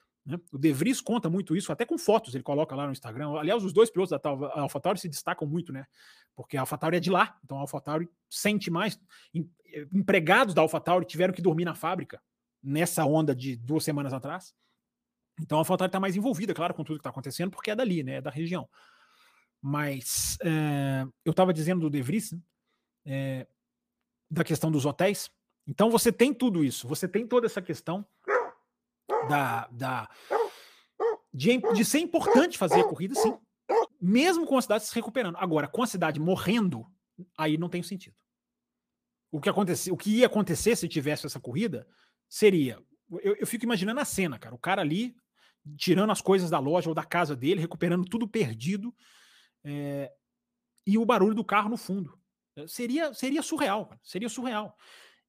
o Devris conta muito isso, até com fotos ele coloca lá no Instagram, aliás os dois pilotos da AlphaTauri se destacam muito né porque a AlphaTauri é de lá, então a AlphaTauri sente mais, empregados da AlphaTauri tiveram que dormir na fábrica nessa onda de duas semanas atrás então a AlphaTauri está mais envolvida claro com tudo que está acontecendo, porque é dali né? é da região, mas é, eu estava dizendo do Devris é, da questão dos hotéis, então você tem tudo isso, você tem toda essa questão da, da de, de ser importante fazer a corrida sim mesmo com a cidade se recuperando agora com a cidade morrendo aí não tem sentido o que, aconte, o que ia acontecer se tivesse essa corrida seria eu, eu fico imaginando a cena cara o cara ali tirando as coisas da loja ou da casa dele recuperando tudo perdido é, e o barulho do carro no fundo seria seria surreal cara, seria surreal